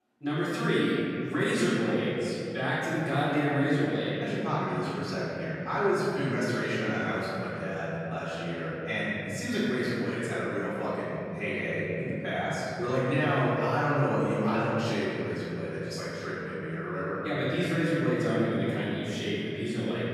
Number three, razor blades. Back to the goddamn razor blade. I should pop into this for a second here. I was doing restoration on a house with my dad last year, and it seems like razor blades had a real fucking heyday in the past. We're like now, I don't know about you, I don't shave with a razor blade. I just like trim my beard or whatever. Yeah, but these razor blades aren't even the kind that you shave with. These are like